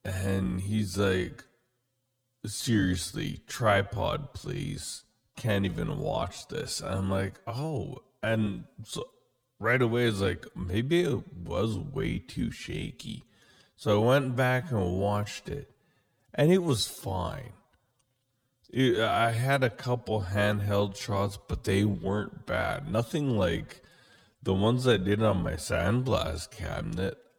and he's like, seriously, tripod, please. Can't even watch this. And I'm like, oh. And so right away, I was like, maybe it was way too shaky. So I went back and watched it, and it was fine. It, I had a couple handheld shots, but they weren't bad. Nothing like. The ones I did on my sandblast cabinet,